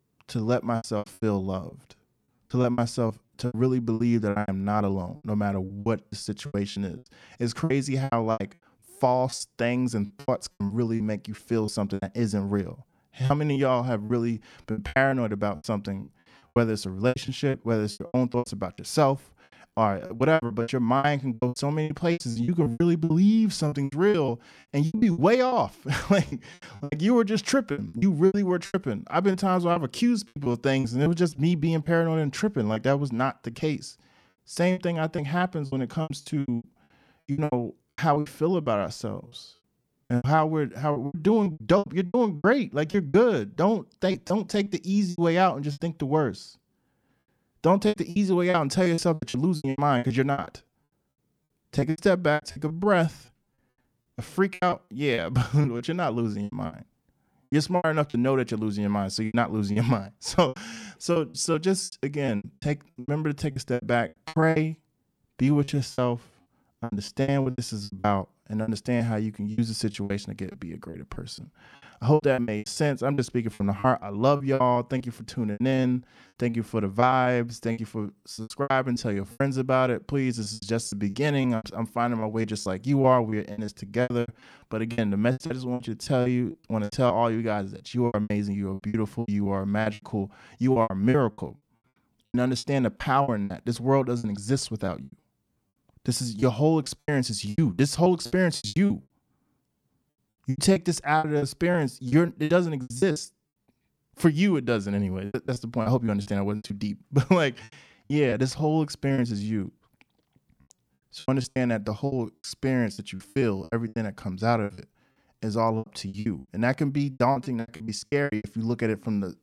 to let myself feel loved, to let myself to really believe that i am not alone, no matter what the situation is. it's crazy how like false things and thoughts can really make you feel something that isn't real. how many of y'all have really been paranoid about something, whether it's a relationship, whether it's your own thoughts about yourself? Or right, whatever, but your mind can go so many places, and you can really believe something's real, and you would be way off. like, like you were just tripping. You really were tripping. I've been times where I've accused people of things, and it was just me being paranoid and tripping. Like that was not the case. Same thing I think happens when it comes to, you know, how we feel about ourselves and how we're how we're doing. Dope, you're doing great. Like you're good. Don't think. Don't take the easy way out and just think the worst. Don't take the easy way out and tell yourself that you're losing your mind because you're not. Take a step back, take a breath. A freak out, yeah, but you're not losing your mind. You're smart enough to know that you're losing your mind, so you're not losing your mind. So, so so just again, take remember to take a step back. Pray, be with yourself understand what this is about and understand how you can use the situation to get be a greater person i hope that made sense i'm just speaking from the heart i love y'all thank you for tuning in thank you for the vibes thank you for subscribing tell your friends about it please this is just the beginning i'm, I'm finding my way just like you are we are in this together but again the message i just want you to tell you I want to tell all you guys is that you are amazing you are beautiful you are magical you are a miracle and understand the power in that this world doesn't exist without you this is your whole experience is you this whole experience is you you take this out of the experience you're, it doesn't exist for you it doesn't anyways that's the point i hope you understand i wasn't too deep but like yeah this whole experience is you so understand that the whole experience that you feel everything that comes out of it is all up to you and that can be daunting that can be scary if you look at it from the,